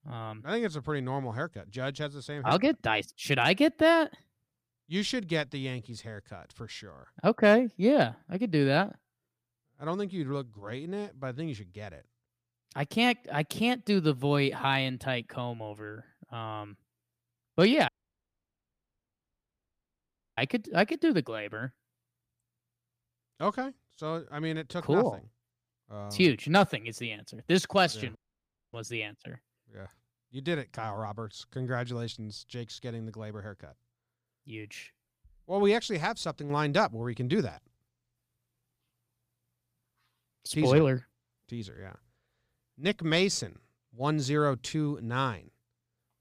um i think it's a pretty normal haircut judge has the same haircut. i'll get dice should i get that you should get the yankees haircut for sure okay yeah i could do that i don't think you'd look great in it but i think you should get it i can't i can't do the void high and tight comb over um but yeah i could i could do the glaber okay so i mean it took cool. nothing it's huge. Um, Nothing is the answer. This question yeah. was the answer. Yeah. You did it, Kyle Roberts. Congratulations. Jake's getting the Glaber haircut. Huge. Well, we actually have something lined up where we can do that. Spoiler. Teaser, Teaser yeah. Nick Mason,